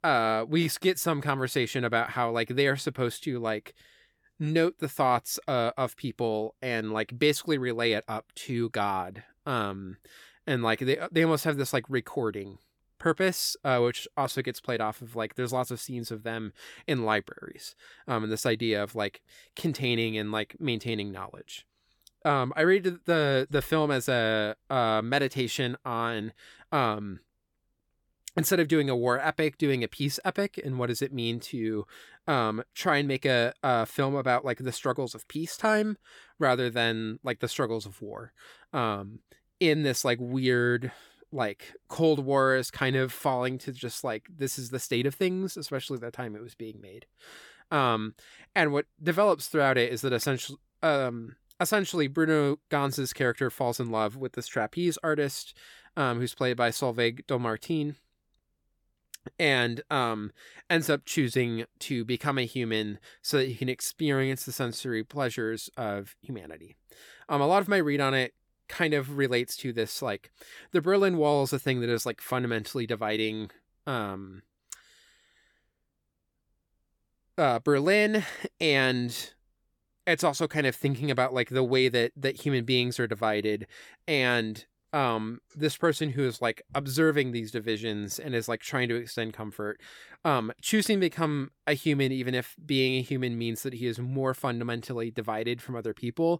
uh, we get some conversation about how like they are supposed to like note the thoughts uh, of people and like basically relay it up to God. Um, and like they, they almost have this like recording purpose uh, which also gets played off of like there's lots of scenes of them in libraries um, and this idea of like containing and like maintaining knowledge um, i read the the film as a, a meditation on um, instead of doing a war epic doing a peace epic and what does it mean to um, try and make a, a film about like the struggles of peacetime rather than like the struggles of war um, in this like weird, like Cold War is kind of falling to just like this is the state of things, especially the time it was being made. Um, and what develops throughout it is that essentially, um, essentially Bruno Ganz's character falls in love with this trapeze artist, um, who's played by Solveig Del and um, ends up choosing to become a human so that he can experience the sensory pleasures of humanity. Um, a lot of my read on it kind of relates to this like the berlin wall is a thing that is like fundamentally dividing um uh, berlin and it's also kind of thinking about like the way that that human beings are divided and um, this person who is like observing these divisions and is like trying to extend comfort, um, choosing to become a human, even if being a human means that he is more fundamentally divided from other people,